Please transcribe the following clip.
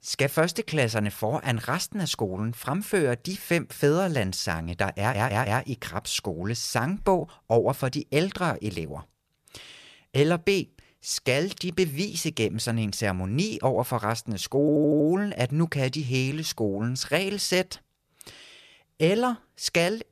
Skal førsteklasserne foran resten af skolen fremføre de fem landsange, der er i Krabs sangbog over for de ældre elever? Eller B. Skal de bevise gennem sådan en ceremoni over for resten af skolen, at nu kan de hele skolens regelsæt? Eller skal